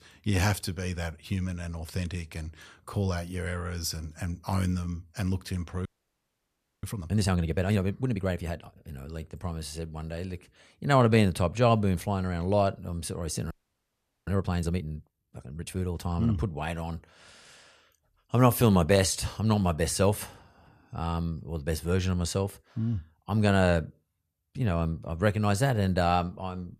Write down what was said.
You have to be that human and authentic and call out your errors and, and own them and look to improve from them. And this is how I'm going to get better. You know, wouldn't it be great if you had, you know, like the promise Minister said one day, look, like, you know, what, I want to be in the top job, I've been flying around a lot, I'm already sitting on aeroplanes, I'm eating fucking rich food all the time, mm. and I put weight on. I'm not feeling my best, I'm not my best self um, or the best version of myself. Mm. I'm going to. You know, I'm, I've recognised that, and um, I'm.